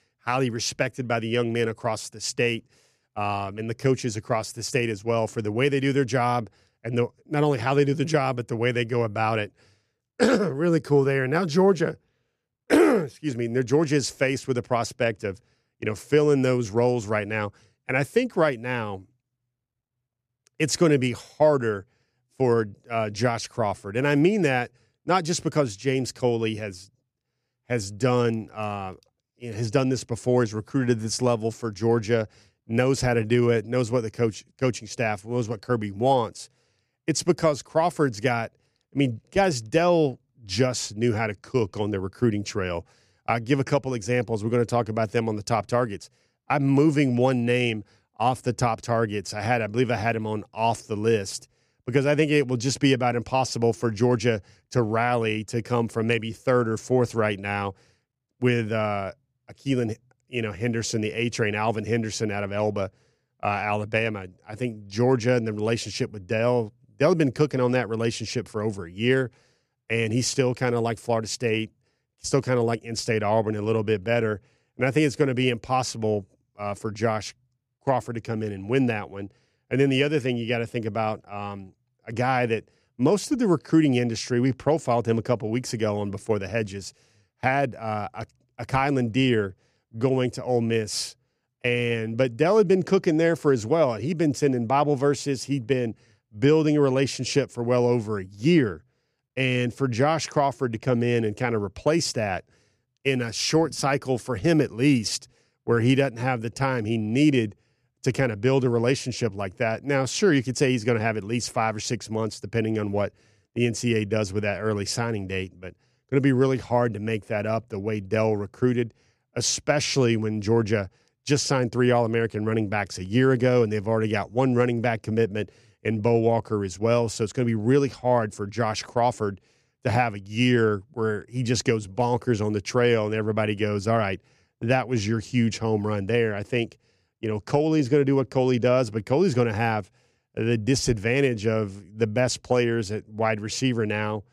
highly respected by the young men across the state um, and the coaches across the state as well for the way they do their job and the, not only how they do the job but the way they go about it really cool there now georgia Excuse me. Georgia is faced with the prospect of, you know, filling those roles right now, and I think right now, it's going to be harder for uh, Josh Crawford, and I mean that not just because James Coley has has done uh, has done this before, has recruited this level for Georgia, knows how to do it, knows what the coach coaching staff knows what Kirby wants. It's because Crawford's got. I mean, guys, Dell just knew how to cook on the recruiting trail. I give a couple examples. We're going to talk about them on the top targets. I'm moving one name off the top targets. I had, I believe I had him on off the list because I think it will just be about impossible for Georgia to rally to come from maybe third or fourth right now with uh Akeelan you know Henderson, the A train, Alvin Henderson out of Elba, uh, Alabama. I think Georgia and the relationship with Dell, Dell had been cooking on that relationship for over a year. And he's still kind of like Florida State, he's still kind of like in-state Auburn a little bit better. And I think it's going to be impossible uh, for Josh Crawford to come in and win that one. And then the other thing you got to think about um, a guy that most of the recruiting industry we profiled him a couple of weeks ago on before the hedges had uh, a, a Kylan Deer going to Ole Miss, and, but Dell had been cooking there for as well. He'd been sending Bible verses. He'd been building a relationship for well over a year. And for Josh Crawford to come in and kind of replace that in a short cycle for him at least, where he doesn't have the time he needed to kind of build a relationship like that. Now, sure, you could say he's going to have at least five or six months, depending on what the NCAA does with that early signing date, but going to be really hard to make that up the way Dell recruited, especially when Georgia just signed three All American running backs a year ago and they've already got one running back commitment. And Bo Walker as well, so it's going to be really hard for Josh Crawford to have a year where he just goes bonkers on the trail, and everybody goes, "All right, that was your huge home run there." I think, you know, Coley's going to do what Coley does, but Coley's going to have the disadvantage of the best players at wide receiver. Now,